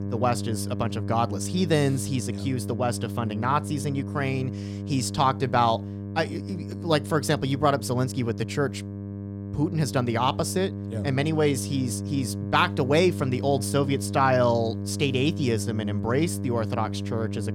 the West as a bunch of godless heathens he's accused yeah. the West of funding Nazis in Ukraine he's talked about like for example you brought up Zelensky with the church Putin has done the opposite. Yeah. In many ways, he's he's backed away from the old Soviet-style state atheism and embraced the Orthodox Church as a